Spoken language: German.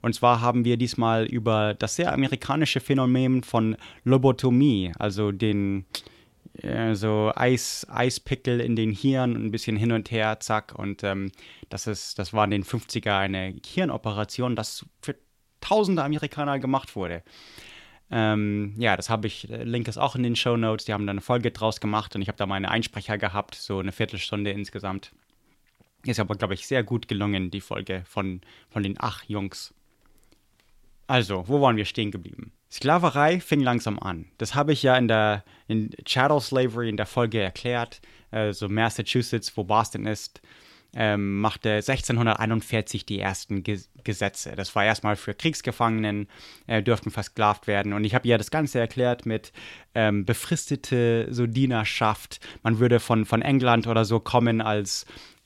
Und zwar haben wir diesmal über das sehr amerikanische Phänomen von Lobotomie, also den äh, so Eis, Eispickel in den Hirn, ein bisschen hin und her, zack. Und ähm, das, ist, das war in den 50er eine Hirnoperation, das für Tausende Amerikaner gemacht wurde. Ähm, ja, das habe ich, Link ist auch in den Show Notes, die haben da eine Folge draus gemacht und ich habe da meine Einsprecher gehabt, so eine Viertelstunde insgesamt ist aber glaube ich sehr gut gelungen die Folge von, von den Ach Jungs also wo waren wir stehen geblieben Sklaverei fing langsam an das habe ich ja in der in Chattel slavery in der Folge erklärt so also Massachusetts wo Boston ist ähm, machte 1641 die ersten Ge- Gesetze das war erstmal für Kriegsgefangenen äh, durften versklavt werden und ich habe ja das Ganze erklärt mit ähm, befristete so, Dienerschaft man würde von, von England oder so kommen als